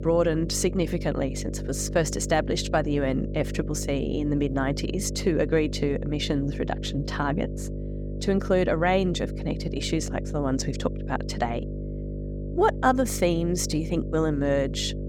broadened significantly since it was first established by the UNFCCC in the mid 90s to agree to emissions reduction targets to include a range of connected issues like the ones we've talked about today. What other themes do you think will emerge